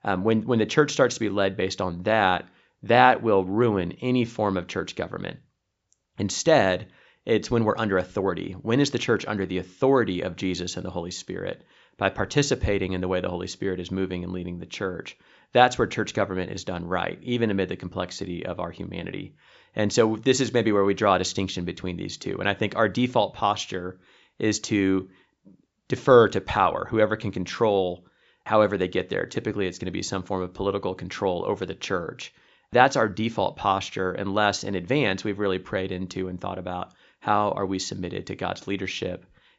Um, when, when the church starts to be led based on that, that will ruin any form of church government. Instead, it's when we're under authority. When is the church under the authority of Jesus and the Holy Spirit by participating in the way the Holy Spirit is moving and leading the church? That's where church government is done right, even amid the complexity of our humanity. And so this is maybe where we draw a distinction between these two. And I think our default posture is to defer to power, whoever can control, however they get there. typically it's going to be some form of political control over the church. that's our default posture unless in advance we've really prayed into and thought about how are we submitted to god's leadership,